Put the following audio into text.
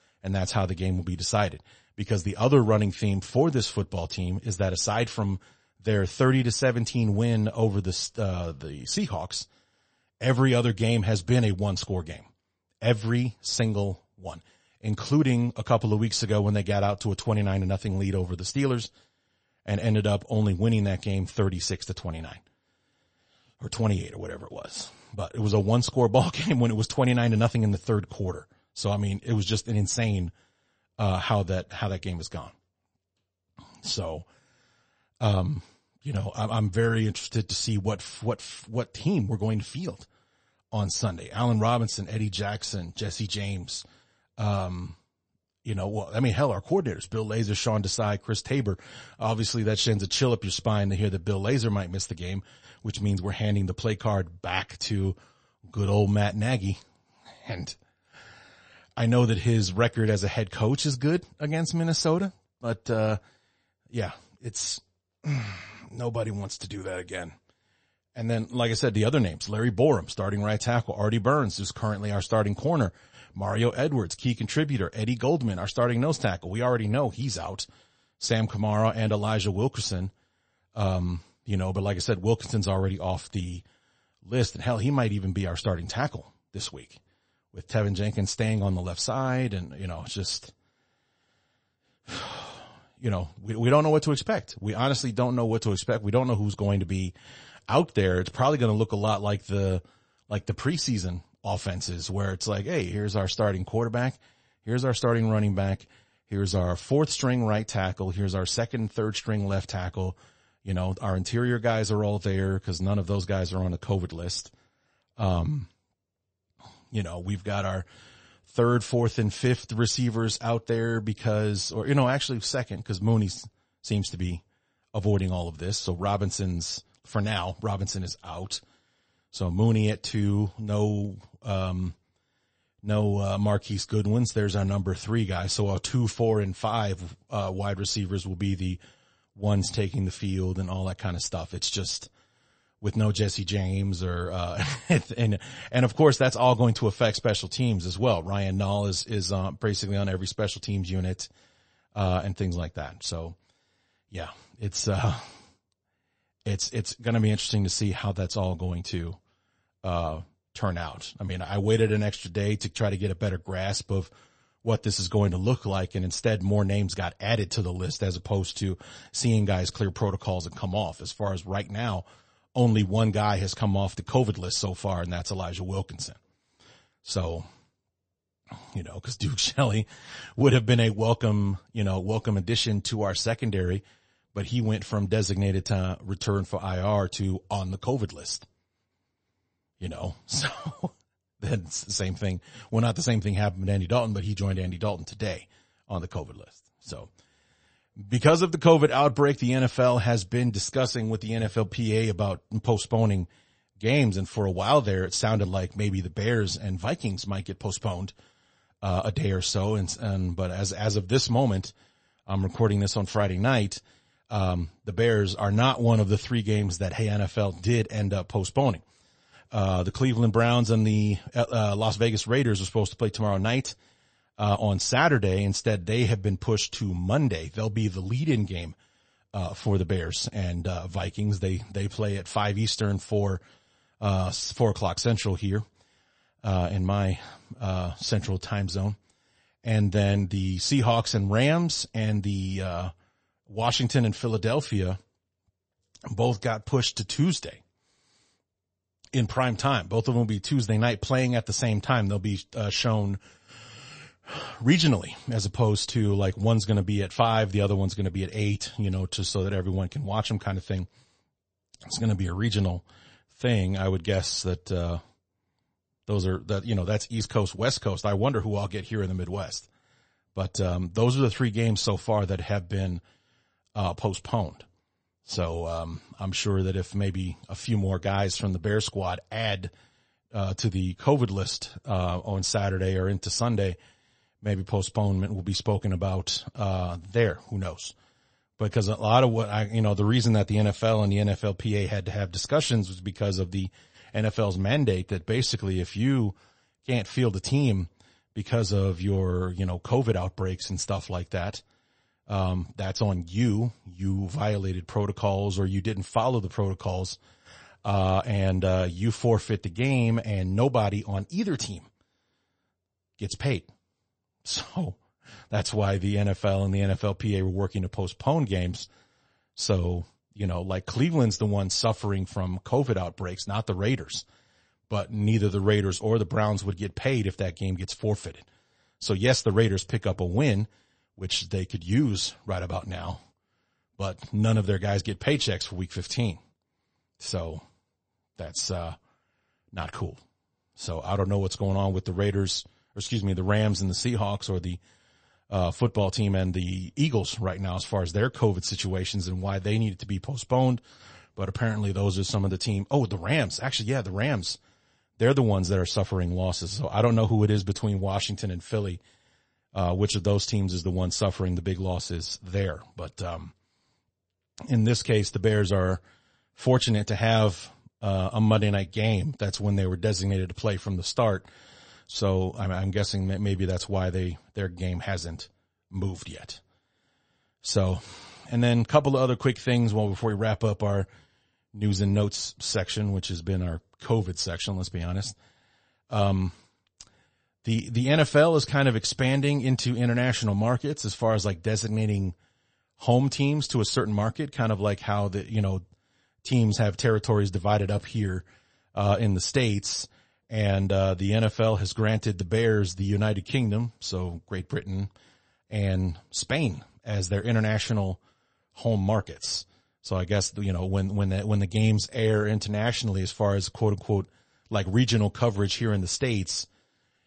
and that's how the game will be decided because the other running theme for this football team is that aside from their 30 to 17 win over the, uh, the seahawks every other game has been a one score game every single one including a couple of weeks ago when they got out to a 29 to nothing lead over the steelers and ended up only winning that game 36 to 29 or 28 or whatever it was but it was a one score ball game when it was 29 to nothing in the third quarter so i mean it was just an insane uh, how that how that game has gone so um, you know I, i'm very interested to see what what what team we're going to field on sunday Allen robinson eddie jackson jesse james um, you know, well, I mean, hell, our coordinators, Bill Lazer, Sean Desai, Chris Tabor. Obviously, that sends a chill up your spine to hear that Bill Lazer might miss the game, which means we're handing the play card back to good old Matt Nagy. And I know that his record as a head coach is good against Minnesota, but uh, yeah, it's nobody wants to do that again. And then, like I said, the other names, Larry Borum, starting right tackle, Artie Burns, is currently our starting corner. Mario Edwards, key contributor. Eddie Goldman, our starting nose tackle. We already know he's out. Sam Kamara and Elijah Wilkerson. Um, you know, but like I said, Wilkerson's already off the list. And hell, he might even be our starting tackle this week. With Tevin Jenkins staying on the left side. And, you know, it's just, you know, we, we don't know what to expect. We honestly don't know what to expect. We don't know who's going to be out there. It's probably going to look a lot like the like the preseason offenses where it's like hey here's our starting quarterback here's our starting running back here's our fourth string right tackle here's our second third string left tackle you know our interior guys are all there cuz none of those guys are on a covid list um you know we've got our third fourth and fifth receivers out there because or you know actually second cuz Mooney seems to be avoiding all of this so robinson's for now robinson is out so mooney at 2 no um no uh Marquise goodwins there's our number three guy so a two four and five uh wide receivers will be the ones taking the field and all that kind of stuff it's just with no jesse james or uh and and of course that's all going to affect special teams as well ryan nall is is uh, basically on every special teams unit uh and things like that so yeah it's uh it's it's gonna be interesting to see how that's all going to uh Turn out. I mean, I waited an extra day to try to get a better grasp of what this is going to look like. And instead, more names got added to the list as opposed to seeing guys clear protocols and come off. As far as right now, only one guy has come off the COVID list so far, and that's Elijah Wilkinson. So, you know, because Duke Shelley would have been a welcome, you know, welcome addition to our secondary, but he went from designated to return for IR to on the COVID list. You know, so then it's the same thing. Well, not the same thing happened with Andy Dalton, but he joined Andy Dalton today on the COVID list. So, because of the COVID outbreak, the NFL has been discussing with the NFLPA about postponing games. And for a while there, it sounded like maybe the Bears and Vikings might get postponed uh, a day or so. And, and, but as, as of this moment, I'm recording this on Friday night, um, the Bears are not one of the three games that Hey NFL did end up postponing. Uh, the Cleveland Browns and the uh, Las Vegas Raiders are supposed to play tomorrow night uh, on Saturday. Instead, they have been pushed to Monday. They'll be the lead in game uh, for the Bears and uh, Vikings. They, they play at 5 Eastern, for, uh, 4 o'clock Central here uh, in my uh, Central time zone. And then the Seahawks and Rams and the uh, Washington and Philadelphia both got pushed to Tuesday. In prime time, both of them will be Tuesday night, playing at the same time. They'll be uh, shown regionally, as opposed to like one's going to be at five, the other one's going to be at eight. You know, just so that everyone can watch them, kind of thing. It's going to be a regional thing, I would guess. That uh, those are that you know that's East Coast, West Coast. I wonder who I'll get here in the Midwest. But um, those are the three games so far that have been uh, postponed so um, i'm sure that if maybe a few more guys from the bear squad add uh, to the covid list uh, on saturday or into sunday maybe postponement will be spoken about uh, there who knows because a lot of what i you know the reason that the nfl and the nflpa had to have discussions was because of the nfl's mandate that basically if you can't field a team because of your you know covid outbreaks and stuff like that um, that's on you. You violated protocols or you didn't follow the protocols uh, and uh, you forfeit the game, and nobody on either team gets paid. So that's why the NFL and the NFLPA were working to postpone games. So, you know, like Cleveland's the one suffering from COVID outbreaks, not the Raiders, but neither the Raiders or the Browns would get paid if that game gets forfeited. So, yes, the Raiders pick up a win. Which they could use right about now, but none of their guys get paychecks for Week 15, so that's uh, not cool. So I don't know what's going on with the Raiders, or excuse me, the Rams and the Seahawks, or the uh, football team and the Eagles right now, as far as their COVID situations and why they needed to be postponed. But apparently, those are some of the team. Oh, the Rams, actually, yeah, the Rams—they're the ones that are suffering losses. So I don't know who it is between Washington and Philly. Uh, which of those teams is the one suffering the big losses there? But um, in this case, the Bears are fortunate to have uh, a Monday night game. That's when they were designated to play from the start. So I'm, I'm guessing that maybe that's why they their game hasn't moved yet. So, and then a couple of other quick things. Well, before we wrap up our news and notes section, which has been our COVID section, let's be honest. Um. The, the NFL is kind of expanding into international markets as far as like designating home teams to a certain market, kind of like how the you know teams have territories divided up here uh, in the states. And uh, the NFL has granted the Bears the United Kingdom, so Great Britain and Spain as their international home markets. So I guess you know when when the, when the games air internationally, as far as quote unquote like regional coverage here in the states